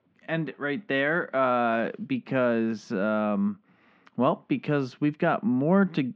uh, end it right there uh, because um, well, because we've got more to